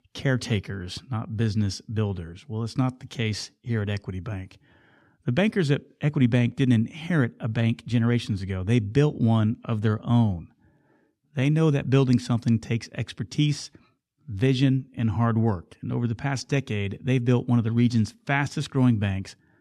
caretakers, not business builders. Well, it's not the case here at Equity Bank. The bankers at Equity Bank didn't inherit a bank generations ago. They built one of their own. They know that building something takes expertise. Vision and hard work. And over the past decade, they've built one of the region's fastest growing banks